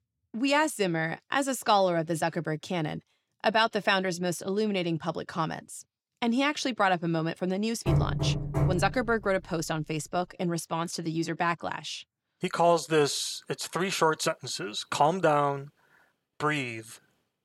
We asked Zimmer, as a scholar of the Zuckerberg Canon, about the founder's most illuminating public comments. And he actually brought up a moment from the newsfeed launch when zuckerberg wrote a post on facebook in response to the user backlash he calls this it's three short sentences calm down breathe